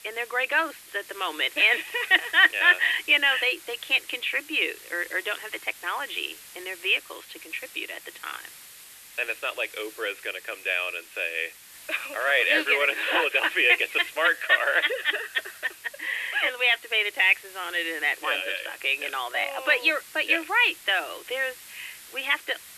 in their gray ghosts at the moment and yeah. you know they, they can't contribute or, or don't have the technology in their vehicles to contribute at the time and it's not like oprah is gonna come down and say oh, all right vegan. everyone in philadelphia gets a smart car And we have to pay the taxes on it, and that yeah, winds yeah, up yeah. sucking yeah. and all that. Oh, but you're, but yeah. you're right though. There's, we have to